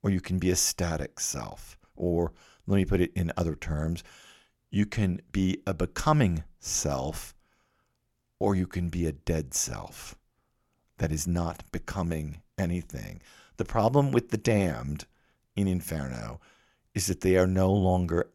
or you can be a static self. Or let me put it in other terms: you can be a becoming self, or you can be a dead self that is not becoming anything. The problem with the damned in Inferno. Is that they are no longer